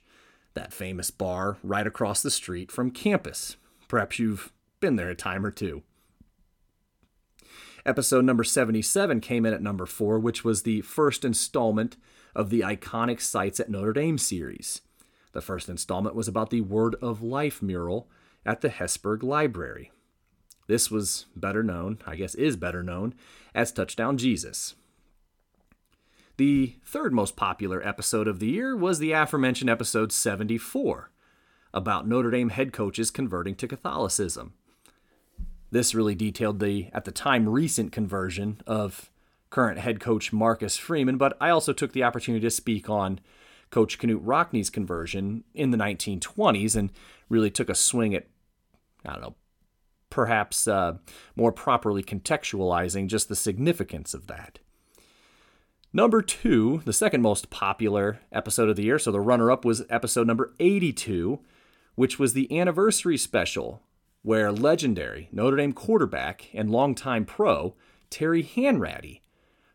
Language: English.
that famous bar right across the street from campus perhaps you've been there a time or two episode number 77 came in at number four which was the first installment of the iconic sights at notre dame series the first installment was about the word of life mural at the hesberg library this was better known i guess is better known as touchdown jesus the third most popular episode of the year was the aforementioned episode 74 About Notre Dame head coaches converting to Catholicism. This really detailed the, at the time, recent conversion of current head coach Marcus Freeman, but I also took the opportunity to speak on coach Knute Rockney's conversion in the 1920s and really took a swing at, I don't know, perhaps uh, more properly contextualizing just the significance of that. Number two, the second most popular episode of the year, so the runner up was episode number 82 which was the anniversary special where legendary Notre Dame quarterback and longtime pro Terry Hanratty